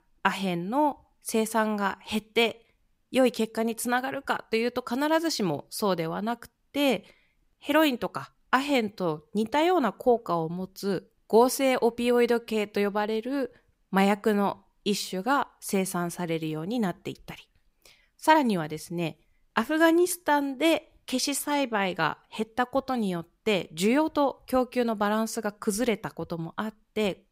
アヘンの生産が減って良い結果につながるかというと必ずしもそうではなくてヘロインとかアヘンと似たような効果を持つ合成オピオイド系と呼ばれる麻薬の一種が生産されるようになっていったりさらにはですねアフガニスタンで消し栽培が減ったことによって需要と供給のバランスが崩れたこともあって